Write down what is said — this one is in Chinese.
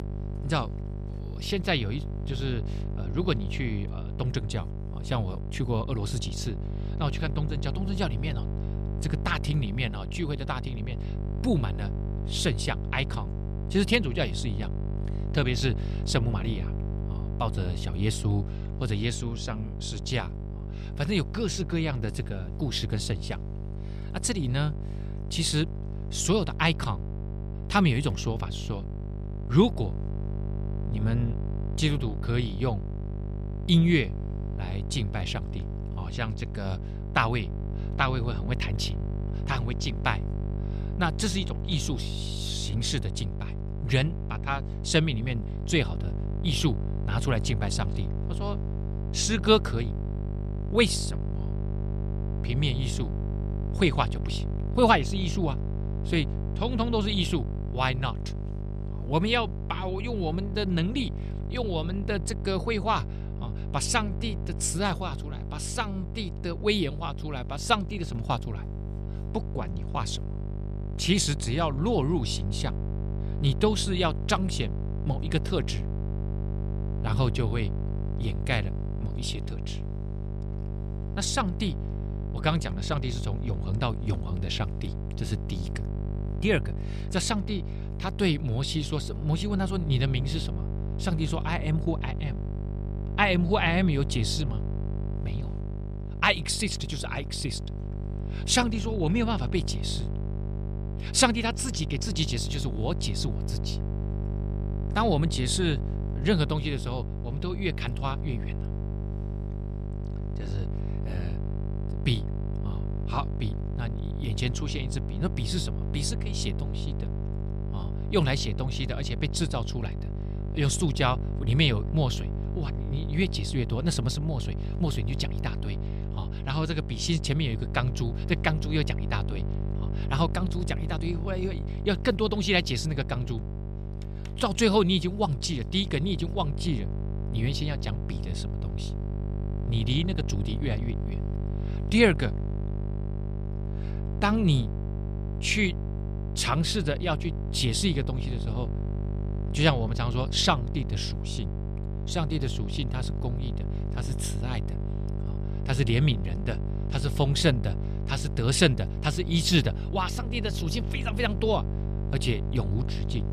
你知道，现在有一就是呃，如果你去呃东正教啊，像我去过俄罗斯几次，那我去看东正教，东正教里面哦，这个大厅里面哦，聚会的大厅里面布满了圣像 icon。其实天主教也是一样。特别是圣母玛利亚啊，抱着小耶稣，或者耶稣上十字架啊，反正有各式各样的这个故事跟圣像。那这里呢，其实所有的 icon，他们有一种说法是说，如果你们基督徒可以用音乐来敬拜上帝啊，像这个大卫，大卫会很会弹琴，他很会敬拜，那这是一种艺术形式的敬拜。人把他生命里面最好的艺术拿出来敬拜上帝。他说：“诗歌可以，为什么平面艺术、绘画就不行？绘画也是艺术啊，所以通通都是艺术。Why not？我们要把用我们的能力，用我们的这个绘画啊，把上帝的慈爱画出来，把上帝的威严画出来，把上帝的什么画出来？不管你画什么，其实只要落入形象。”你都是要彰显某一个特质，然后就会掩盖了某一些特质。那上帝，我刚刚讲的，上帝是从永恒到永恒的上帝，这是第一个。第二个，在上帝他对摩西说：“是摩西问他说，你的名是什么？”上帝说：“I am who I am。” I am who I am 有解释吗？没有。I exist 就是 I exist。上帝说：“我没有办法被解释。”上帝他自己给自己解释，就是我解释我自己。当我们解释任何东西的时候，我们都越看它越远了。就是，呃，笔啊、哦，好笔，那你眼前出现一支笔，那笔是什么？笔是可以写东西的啊、哦，用来写东西的，而且被制造出来的，用塑胶里面有墨水，哇，你越解释越多。那什么是墨水？墨水你就讲一大堆啊、哦，然后这个笔芯前面有一个钢珠，这个、钢珠又讲一大堆。啊，然后钢珠讲一大堆，后来又要更多东西来解释那个钢珠，到最后你已经忘记了。第一个，你已经忘记了你原先要讲比的什么东西，你离那个主题越来越远。第二个，当你去尝试着要去解释一个东西的时候，就像我们常说上帝的属性，上帝的属性，它是公义的，它是慈爱的，啊，它是怜悯人的。他是丰盛的，他是得胜的，他是医治的。哇，上帝的属性非常非常多、啊，而且永无止境